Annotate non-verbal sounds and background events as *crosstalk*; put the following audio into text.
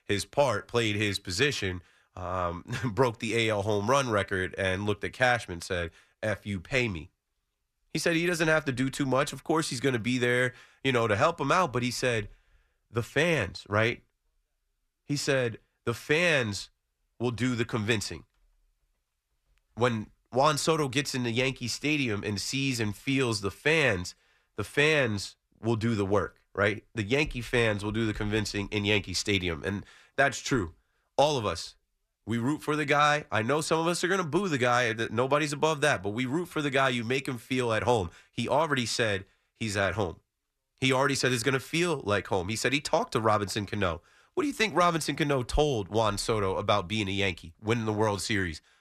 his part played his position um, *laughs* broke the al home run record and looked at cashman and said f you pay me he said he doesn't have to do too much of course he's going to be there you know to help him out but he said the fans right he said the fans will do the convincing. When Juan Soto gets in the Yankee Stadium and sees and feels the fans, the fans will do the work. Right? The Yankee fans will do the convincing in Yankee Stadium, and that's true. All of us, we root for the guy. I know some of us are going to boo the guy. Nobody's above that, but we root for the guy. You make him feel at home. He already said he's at home. He already said he's going to feel like home. He said he talked to Robinson Cano. What do you think Robinson Cano told Juan Soto about being a Yankee, winning the World Series,